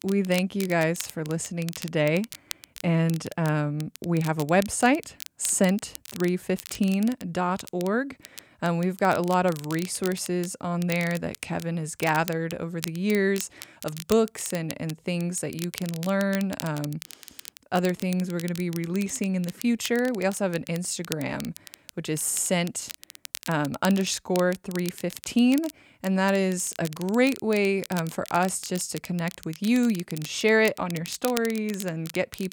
We thank you guys for listening today and um we have a website sent315.org and um, we've got a lot of resources on there that Kevin has gathered over the years of books and and things that you can learn um other things we're going to be releasing in the future. We also have an Instagram, which is sent um, underscore 315. And that is a great way um, for us just to connect with you. You can share it on your stories and get